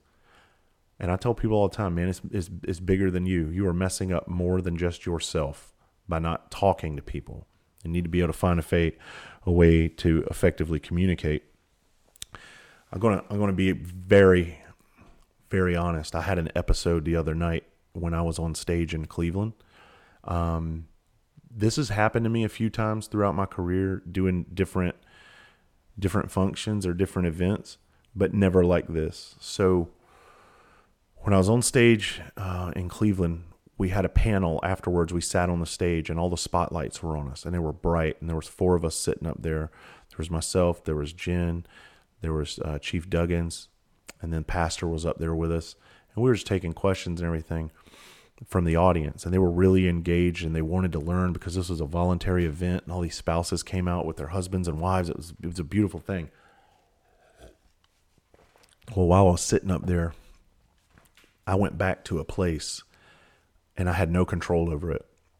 and I tell people all the time, man, it's, it's it's bigger than you. You are messing up more than just yourself by not talking to people. And need to be able to find a fate, a way to effectively communicate. I'm gonna I'm gonna be very, very honest. I had an episode the other night when I was on stage in Cleveland. Um this has happened to me a few times throughout my career, doing different different functions or different events, but never like this. So when I was on stage uh, in Cleveland, we had a panel. Afterwards, we sat on the stage, and all the spotlights were on us, and they were bright. And there was four of us sitting up there. There was myself, there was Jen, there was uh, Chief Duggins, and then Pastor was up there with us. And we were just taking questions and everything from the audience, and they were really engaged and they wanted to learn because this was a voluntary event. And all these spouses came out with their husbands and wives. It was it was a beautiful thing. Well, While I was sitting up there. I went back to a place and I had no control over it.